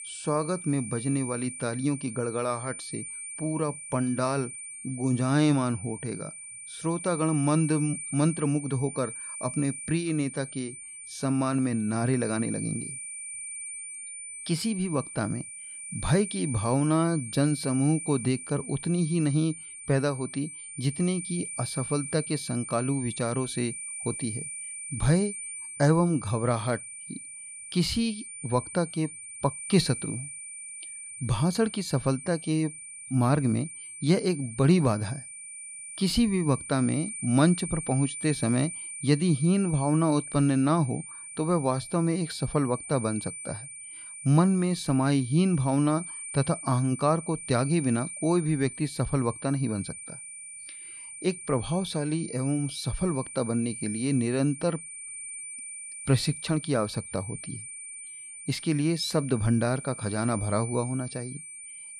स्वागत में बजने वाली तालियों की गड़गड़ाहट से पूरा पंडाल गुंजायमान हो उठेगा श्रोतागण मंत्र मंत्रमुग्ध होकर अपने प्रिय नेता के सम्मान में नारे लगाने लगेंगे किसी भी वक्ता में भय की भावना जनसमूह को देखकर उतनी ही नहीं पैदा होती जितने कि असफलता के संकालु विचारों से होती है भय एवं घबराहट किसी वक्ता के पक्के शत्रु हैं भाषण की सफलता के मार्ग में यह एक बड़ी बाधा है किसी भी वक्ता में मंच पर पहुंचते समय यदि हीन भावना उत्पन्न न हो तो वह वास्तव में एक सफल वक्ता बन सकता है मन में समाई हीन भावना तथा अहंकार को त्यागी बिना कोई भी व्यक्ति सफल वक्ता नहीं बन सकता एक प्रभावशाली एवं सफल वक्ता बनने के लिए निरंतर प्रशिक्षण की आवश्यकता होती है इसके लिए शब्द भंडार का खजाना भरा हुआ होना चाहिए